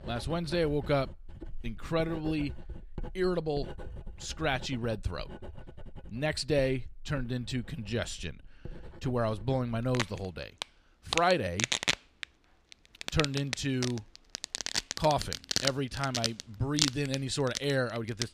Last Wednesday, I woke up incredibly irritable, scratchy red throat. Next day turned into congestion to where I was blowing my nose the whole day. Friday turned into. Coughing every time I breathed in any sort of air, I would get this